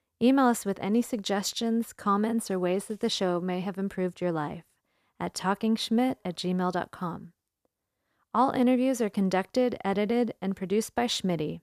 email us with any suggestions, comments, or ways that the show may have improved your life at talkingschmidt at gmail.com. all interviews are conducted, edited, and produced by schmidt.